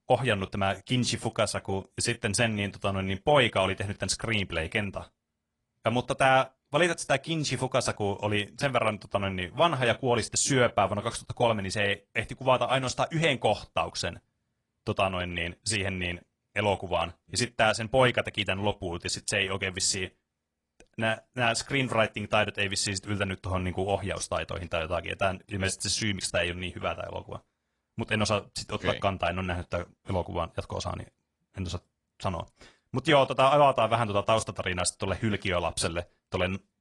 ohjannut tämä Kinchi Fukasaku, ja sitten sen niin, tota noin, niin poika oli tehnyt tämän screenplay kenta. mutta tämä, valitettavasti tämä Kinji Fukasaku oli sen verran tota noin, niin, vanha ja kuoli sitten syöpää vuonna 2003, niin se ei ehti kuvata ainoastaan yhden kohtauksen tota noin, niin, siihen niin, elokuvaan. Ja sitten tämä sen poika teki tämän lopulta, ja sitten se ei oikein vissiin Nämä screenwriting-taidot ei vissiin yltänyt tuohon ohjaustaitoihin tai jotakin, tämä on ilmeisesti se syy, miksi tämä ei ole niin hyvä tämä elokuva. Mutta en osaa ottaa okay. kantaa, en ole nähnyt tämän elokuvan jatko niin en osaa sanoa. Mutta joo, tuta, avataan vähän tuota taustatarinaa tuolle hylkiölapselle, tuolle